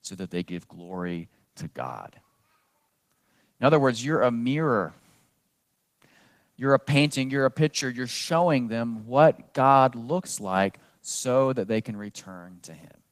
So that they give glory to God. In other words, you're a mirror, you're a painting, you're a picture, you're showing them what God looks like so that they can return to Him